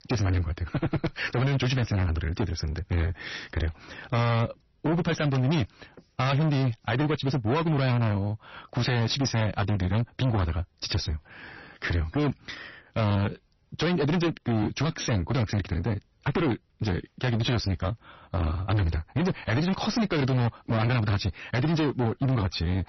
뛰어서 많이 한것 같아요. 저번에는 조지 벤슨이랑 한 노래를 띄어드렸었는데, 네, 그래요. 아 오구팔사 한 번님이 아현디 아이들과 집에서 뭐 하고 놀아야 하나요? 9세, 12세 아들들이랑 빙고하다가 지쳤어요. 그래요. 그, 아, 어, 저희 애들은 이제 그 중학생, 고등학생 이렇게 되는데 학교를 이제 계약이 늦춰졌으니까, 아, 어, 안 갑니다. 근데 애들이 좀 컸으니까 그래도 뭐, 뭐안 가나 보다 하지. 애들이 이제 뭐 이분과 같이